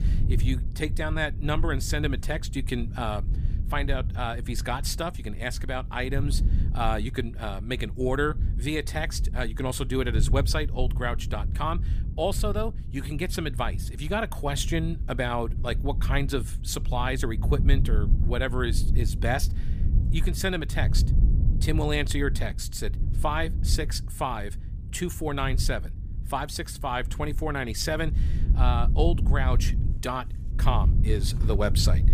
if you take down that number and send him a text you can uh, find out uh, if he's got stuff you can ask about items uh, you can uh, make an order via text uh, you can also do it at his website oldgrouch.com also though you can get some advice if you got a question about like what kinds of supplies or equipment or whatever is is best you can send him a text tim will answer your texts at 565-2497 565-2497 uh, oldgrouch.com is the website